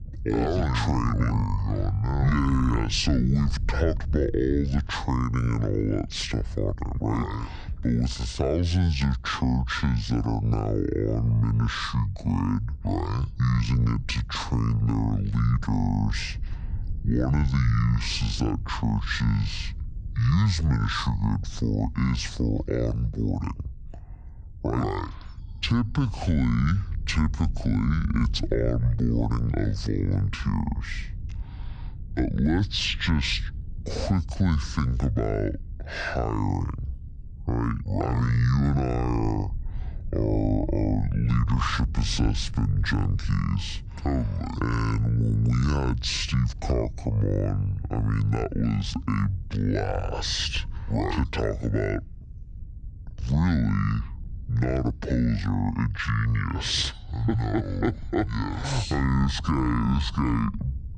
all I don't the training know where you're going now yeah, yeah yeah so we've talked about all the training and all that stuff on it right? right but with the thousands of churches that are now on ministry grid right using it to train their leaders one of the uses that churches use Ministry Grid for is for onboarding, right? right? Typically, typically, it's onboarding of volunteers. But let's just quickly think about hiring, right? right. I mean, you and I are, are are leadership assessment junkies. Totally. And when we had Steve Cockerman, I mean, that was a blast right. to talk about really not a poser a genius no yes i mean this guy this guy